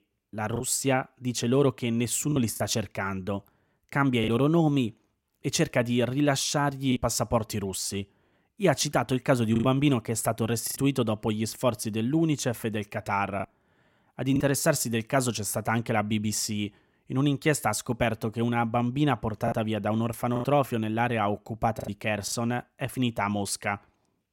la Russia dice loro che nessuno li sta cercando, cambia i loro nomi e cerca di rilasciargli i passaporti russi. E ha citato il caso di un bambino che è stato restituito dopo gli sforzi dell'Unicef e del Qatar. Ad interessarsi del caso c'è stata anche la BBC. In un'inchiesta ha scoperto che una bambina portata via da un orfanotrofio nell'area occupata di Kherson è finita a Mosca.